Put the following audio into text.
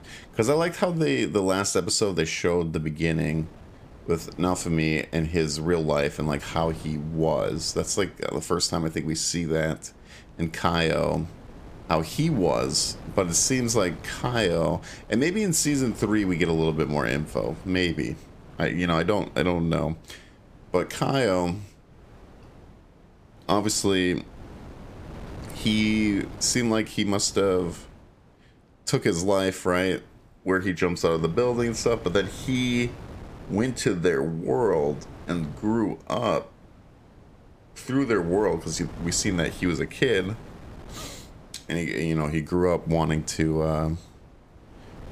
cause I liked how they the last episode they showed the beginning with Nofumi and his real life and like how he was. That's like the first time I think we see that in Kaio, how he was. But it seems like Kaio, and maybe in season three we get a little bit more info. Maybe I, you know, I don't, I don't know. But Kaio. Obviously, he seemed like he must have took his life right where he jumps out of the building and stuff. But then he went to their world and grew up through their world because we have seen that he was a kid and he, you know, he grew up wanting to. Uh,